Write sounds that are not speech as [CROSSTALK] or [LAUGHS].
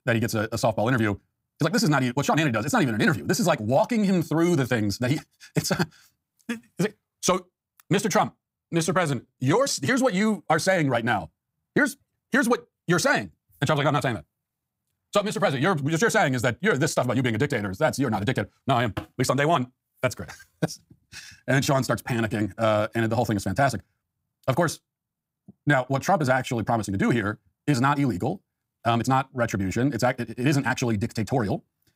that he gets a, a softball interview, it's like this is not even what Sean Hannity does. It's not even an interview. This is like walking him through the things that he. It's, uh, it's like, so, Mr. Trump, Mr. President, your here's what you are saying right now. Here's here's what you're saying, and Trump's like, No, I'm not saying that. So, Mr. President, you're, what you're saying is that you're, this stuff about you being a dictator is you're not a dictator. No, I am, at least on day one. That's great. [LAUGHS] and then Sean starts panicking, uh, and it, the whole thing is fantastic. Of course, now what Trump is actually promising to do here is not illegal. Um, it's not retribution. It's act, it, it isn't actually dictatorial.